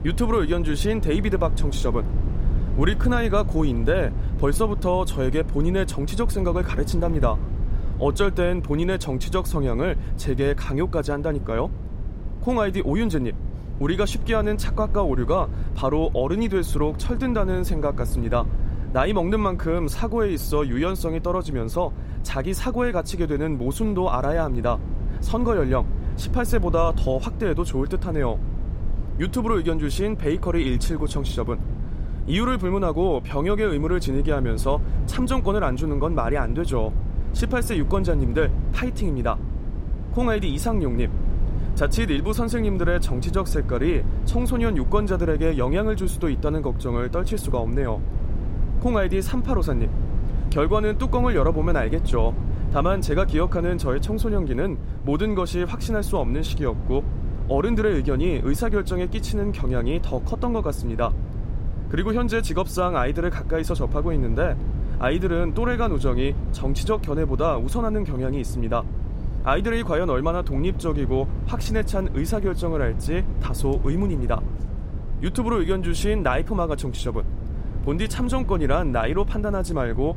유튜브로 의견 주신 데이비드 박 청취자분. 우리 큰아이가 고2인데 벌써부터 저에게 본인의 정치적 생각을 가르친답니다. 어쩔 땐 본인의 정치적 성향을 제게 강요까지 한다니까요. 콩아이디 오윤재님 우리가 쉽게 하는 착각과 오류가 바로 어른이 될수록 철든다는 생각 같습니다. 나이 먹는 만큼 사고에 있어 유연성이 떨어지면서 자기 사고에 갇히게 되는 모순도 알아야 합니다. 선거 연령 18세보다 더 확대해도 좋을 듯 하네요. 유튜브로 의견 주신 베이커리 179 청취자분 이유를 불문하고 병역의 의무를 지니게 하면서 참정권을 안 주는 건 말이 안 되죠. 18세 유권자님들, 파이팅입니다. 콩아이디 이상용님, 자칫 일부 선생님들의 정치적 색깔이 청소년 유권자들에게 영향을 줄 수도 있다는 걱정을 떨칠 수가 없네요. 콩아이디 385사님, 결과는 뚜껑을 열어보면 알겠죠. 다만 제가 기억하는 저의 청소년기는 모든 것이 확신할 수 없는 시기였고, 어른들의 의견이 의사결정에 끼치는 경향이 더 컸던 것 같습니다. 그리고 현재 직업상 아이들을 가까이서 접하고 있는데 아이들은 또래간 우정이 정치적 견해보다 우선하는 경향이 있습니다. 아이들이 과연 얼마나 독립적이고 확신에 찬 의사결정을 할지 다소 의문입니다. 유튜브로 의견 주신 나이프마가 청취자분 본디 참정권이란 나이로 판단하지 말고